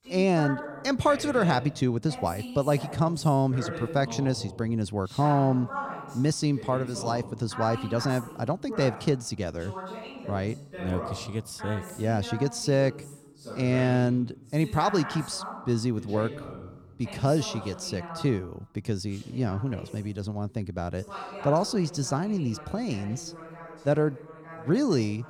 and and parts of it are happy too with his wife but like he comes home he's a perfectionist he's bringing his work home missing part of his life with his wife he doesn't have i don't think they have kids together right no because she gets sick yeah she gets sick and and he probably keeps busy with work because she gets sick too. Because he, you know, who knows? Maybe he doesn't want to think about it. But also, he's designing these planes that are really